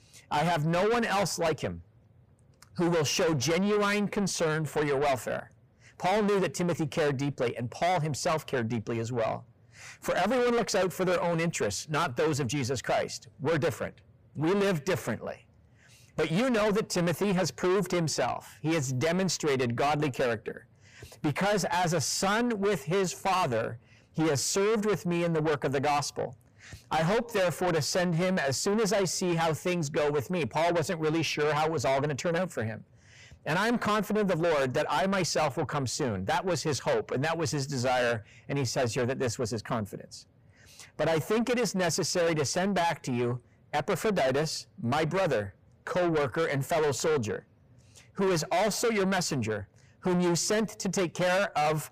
I have no one else like him who will show genuine concern for your welfare. Paul knew that Timothy cared deeply, and Paul himself cared deeply as well. For everyone looks out for their own interests, not those of Jesus Christ. We're different, we live differently. But you know that Timothy has proved himself. He has demonstrated godly character. Because as a son with his father, he has served with me in the work of the gospel. I hope, therefore, to send him as soon as I see how things go with me. Paul wasn't really sure how it was all going to turn out for him. And I am confident of the Lord that I myself will come soon. That was his hope and that was his desire. And he says here that this was his confidence. But I think it is necessary to send back to you Epaphroditus, my brother. Co worker and fellow soldier, who is also your messenger, whom you sent to take care of